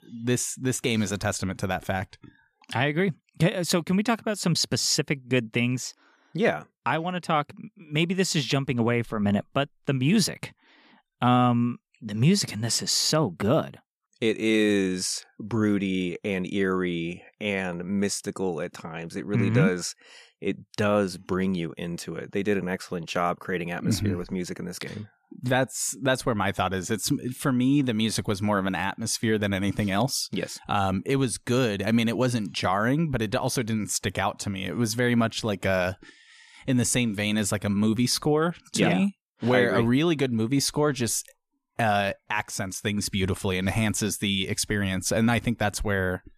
this this game is a testament to that fact. I agree. Okay, so can we talk about some specific good things? Yeah, I want to talk. Maybe this is jumping away for a minute, but the music, um, the music in this is so good. It is broody and eerie and mystical at times. It really mm-hmm. does, it does bring you into it. They did an excellent job creating atmosphere mm-hmm. with music in this game. That's that's where my thought is. It's for me, the music was more of an atmosphere than anything else. Yes, um, it was good. I mean, it wasn't jarring, but it also didn't stick out to me. It was very much like a, in the same vein as like a movie score to yeah. me, where I, I, a really good movie score just uh accents things beautifully enhances the experience and i think that's where